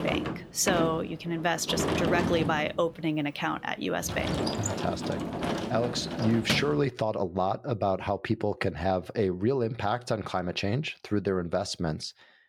Bank. So you can invest just directly by opening an account at U.S. Bank. Fantastic. Alex, you've surely thought a lot about how people can have a real impact on climate change through their investments.